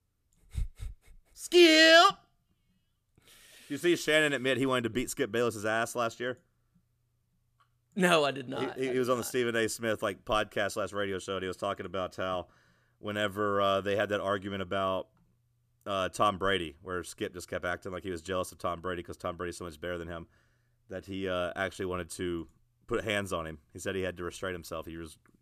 skip you see shannon admit he wanted to beat skip bayless' ass last year no, I did not. He, he was on the not. Stephen A. Smith like podcast last radio show. and He was talking about how, whenever uh, they had that argument about uh, Tom Brady, where Skip just kept acting like he was jealous of Tom Brady because Tom Brady's so much better than him, that he uh, actually wanted to put hands on him. He said he had to restrain himself. He was